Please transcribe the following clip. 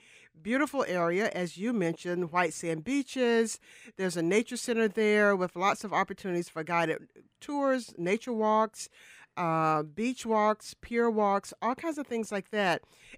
beautiful area. As you mentioned, white sand beaches, there's a nature center there with lots of opportunities for guided tours, nature walks, uh, beach walks pier walks all kinds of things like that